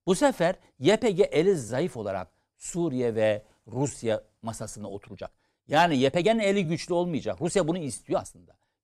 bu sefer YPG eli zayıf olarak Suriye ve Rusya masasına oturacak. Yani YPG'nin eli güçlü olmayacak. Rusya bunu istiyor aslında.